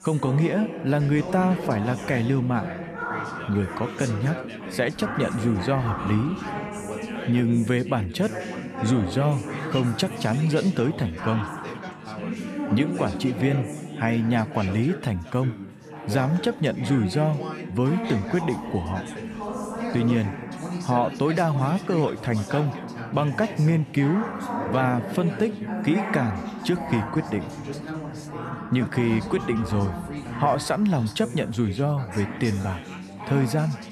không có nghĩa là người ta phải là kẻ lưu mạng người có cân nhắc sẽ chấp nhận rủi ro hợp lý nhưng về bản chất rủi ro không chắc chắn dẫn tới thành công những quản trị viên hay nhà quản lý thành công dám chấp nhận rủi ro với từng quyết định của họ tuy nhiên họ tối đa hóa cơ hội thành công bằng cách nghiên cứu và phân tích kỹ càng trước khi quyết định nhưng khi quyết định rồi họ sẵn lòng chấp nhận rủi ro về tiền bạc thời gian